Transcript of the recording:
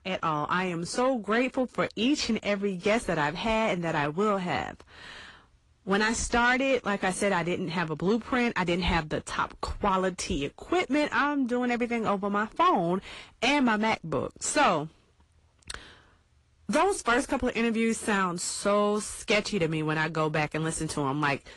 at all. I am so grateful for each and every guest that I've had and that I will have. When I started, like I said, I didn't have a blueprint, I didn't have the top quality equipment. I'm doing everything over my phone and my MacBook. So those first couple of interviews sound so sketchy to me when I go back and listen to them. Like